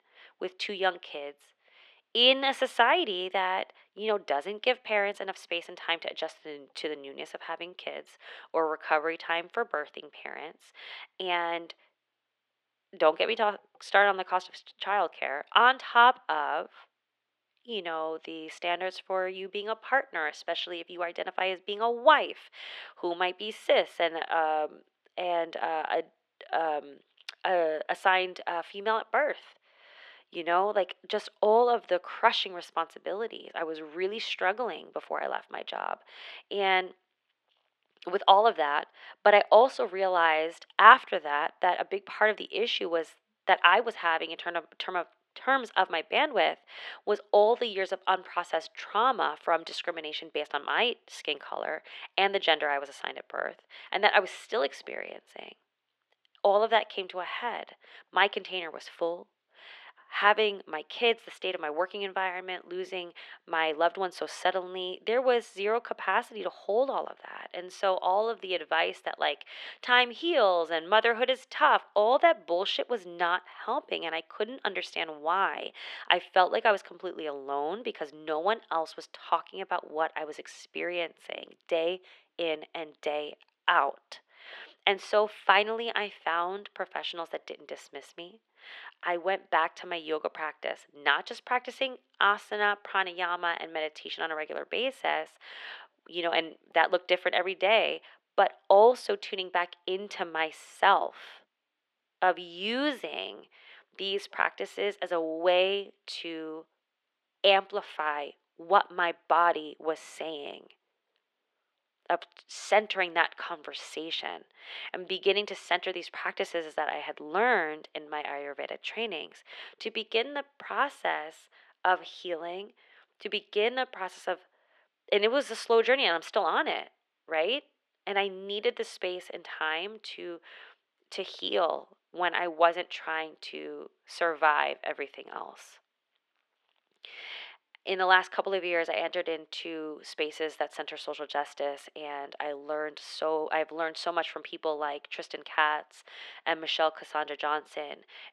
with two young kids in a society that you know doesn't give parents enough space and time to adjust to the newness of having kids or recovery time for birthing parents and don't get me talk- start on the cost of st- childcare on top of you know the standards for you being a partner especially if you identify as being a wife who might be cis and um and uh a, um a assigned a uh, female at birth you know like just all of the crushing responsibilities i was really struggling before i left my job and with all of that but i also realized after that that a big part of the issue was that i was having in terms of, term of terms of my bandwidth was all the years of unprocessed trauma from discrimination based on my skin color and the gender i was assigned at birth and that i was still experiencing all of that came to a head my container was full Having my kids, the state of my working environment, losing my loved ones so suddenly, there was zero capacity to hold all of that. And so, all of the advice that like time heals and motherhood is tough, all that bullshit was not helping. And I couldn't understand why. I felt like I was completely alone because no one else was talking about what I was experiencing day in and day out. And so, finally, I found professionals that didn't dismiss me. I went back to my yoga practice, not just practicing asana, pranayama, and meditation on a regular basis, you know, and that looked different every day, but also tuning back into myself of using these practices as a way to amplify what my body was saying of centering that conversation and beginning to center these practices that i had learned in my ayurveda trainings to begin the process of healing to begin the process of and it was a slow journey and i'm still on it right and i needed the space and time to to heal when i wasn't trying to survive everything else in the last couple of years, I entered into spaces that center social justice and I learned so I've learned so much from people like Tristan Katz and Michelle Cassandra Johnson